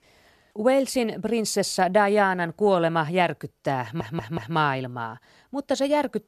Walesin prinsessa Dianaan kuolema järkyttää maailmaa mutta se